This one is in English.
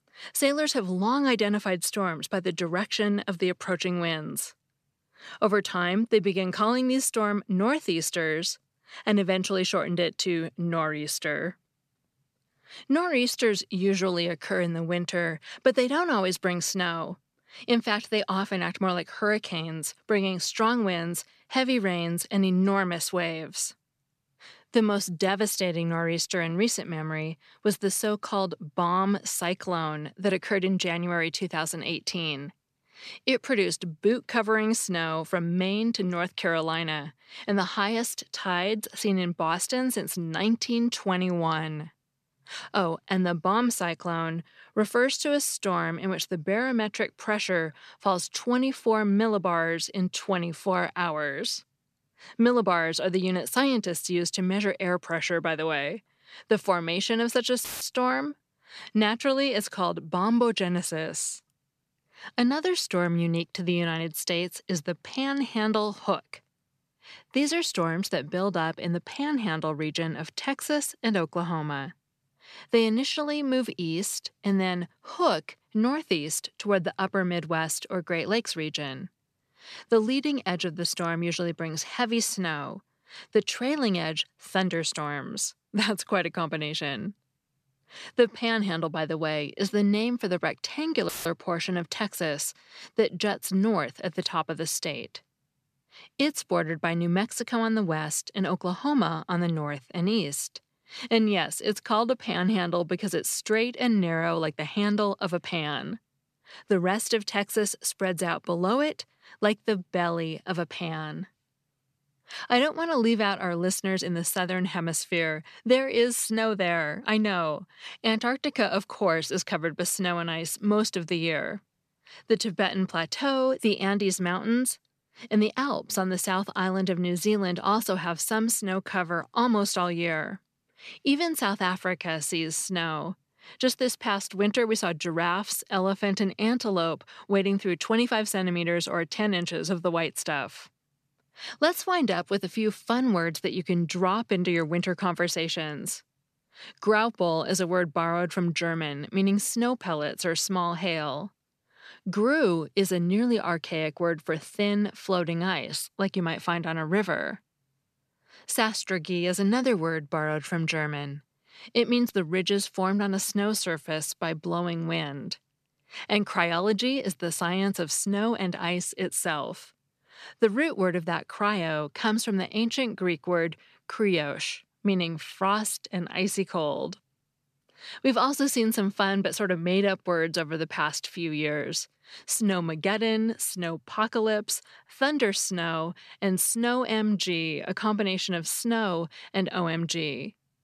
Sailors have long identified storms by the direction of the approaching winds. Over time, they began calling these storms northeasters, and eventually shortened it to nor'easter. Nor'easters usually occur in the winter, but they don't always bring snow. In fact, they often act more like hurricanes, bringing strong winds, heavy rains, and enormous waves. The most devastating nor'easter in recent memory was the so called bomb cyclone that occurred in January 2018. It produced boot covering snow from Maine to North Carolina and the highest tides seen in Boston since 1921. Oh, and the bomb cyclone refers to a storm in which the barometric pressure falls 24 millibars in 24 hours. Millibars are the unit scientists use to measure air pressure, by the way. The formation of such a storm? Naturally, it's called bombogenesis. Another storm unique to the United States is the Panhandle Hook. These are storms that build up in the Panhandle region of Texas and Oklahoma. They initially move east and then hook northeast toward the upper Midwest or Great Lakes region. The leading edge of the storm usually brings heavy snow, the trailing edge, thunderstorms. That's quite a combination. The panhandle, by the way, is the name for the rectangular portion of Texas that juts north at the top of the state. It's bordered by New Mexico on the west and Oklahoma on the north and east. And yes, it's called a panhandle because it's straight and narrow like the handle of a pan. The rest of Texas spreads out below it like the belly of a pan. I don't want to leave out our listeners in the southern hemisphere. There is snow there, I know. Antarctica, of course, is covered with snow and ice most of the year. The Tibetan Plateau, the Andes Mountains, and the Alps on the south island of New Zealand also have some snow cover almost all year even south africa sees snow just this past winter we saw giraffes elephant and antelope wading through 25 centimeters or 10 inches of the white stuff let's wind up with a few fun words that you can drop into your winter conversations graupel is a word borrowed from german meaning snow pellets or small hail gru is a nearly archaic word for thin floating ice like you might find on a river Sastrugi is another word borrowed from German. It means the ridges formed on a snow surface by blowing wind. And cryology is the science of snow and ice itself. The root word of that cryo comes from the ancient Greek word kriosh, meaning frost and icy cold. We've also seen some fun but sort of made up words over the past few years. Snowmageddon, snowpocalypse, snow, and snowmg, a combination of snow and omg.